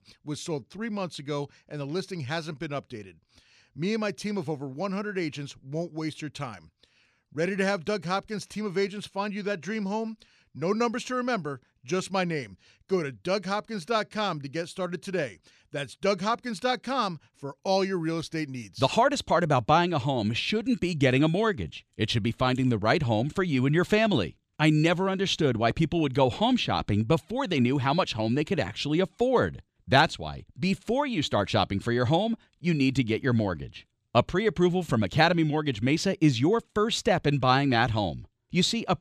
was sold three months ago and the listing hasn't been updated. Me and my team of over 100 agents won't waste your time. Ready to have Doug Hopkins' team of agents find you that dream home? No numbers to remember, just my name. Go to DougHopkins.com to get started today. That's DougHopkins.com for all your real estate needs. The hardest part about buying a home shouldn't be getting a mortgage, it should be finding the right home for you and your family. I never understood why people would go home shopping before they knew how much home they could actually afford. That's why, before you start shopping for your home, you need to get your mortgage. A pre approval from Academy Mortgage Mesa is your first step in buying that home. You see, a